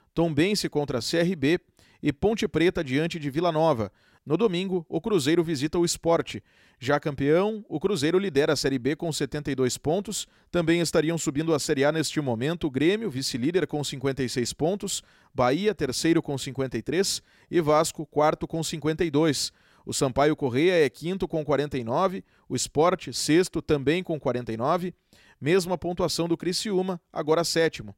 Tombense contra CRB e Ponte Preta diante de Vila Nova. No domingo, o Cruzeiro visita o esporte. Já campeão, o Cruzeiro lidera a Série B com 72 pontos. Também estariam subindo a Série A neste momento. O Grêmio, vice-líder, com 56 pontos, Bahia, terceiro com 53, e Vasco, quarto com 52. O Sampaio Correia é quinto com 49, o Sport sexto também com 49, mesma pontuação do Criciúma, agora sétimo.